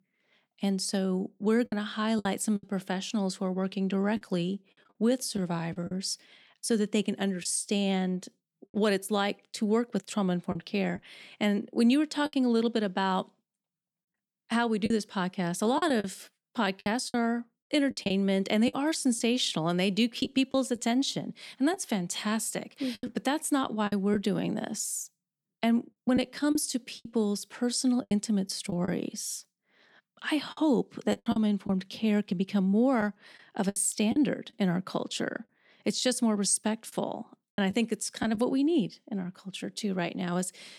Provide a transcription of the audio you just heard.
And so we're going to highlight some of the professionals who are working directly with survivors so that they can understand what it's like to work with trauma informed care. And when you were talking a little bit about, how we do this podcast. A lot of podcasts are entertainment and they are sensational and they do keep people's attention. And that's fantastic. Mm-hmm. But that's not why we're doing this. And when it comes to people's personal, intimate stories, I hope that trauma informed care can become more of a standard in our culture. It's just more respectful. And I think it's kind of what we need in our culture too, right now, is